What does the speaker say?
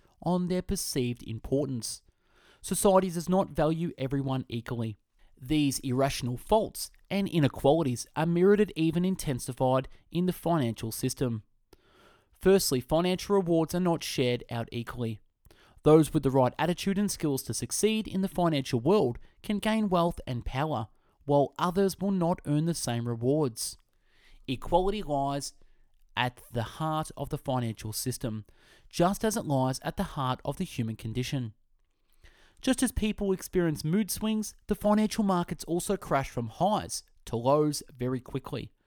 on their perceived importance. Society does not value everyone equally. These irrational faults and inequalities are mirrored, even intensified, in the financial system. Firstly, financial rewards are not shared out equally. Those with the right attitude and skills to succeed in the financial world can gain wealth and power, while others will not earn the same rewards. Equality lies at the heart of the financial system, just as it lies at the heart of the human condition. Just as people experience mood swings, the financial markets also crash from highs to lows very quickly.